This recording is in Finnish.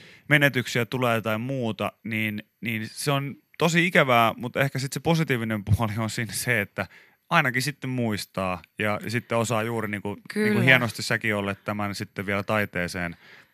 menetyksiä tulee tai muuta, niin, niin se on tosi ikävää, mutta ehkä sitten se positiivinen puoli on siinä se, että Ainakin sitten muistaa. Ja sitten osaa juuri niin kuin, niin kuin hienosti säkin olleet tämän sitten vielä taiteeseen,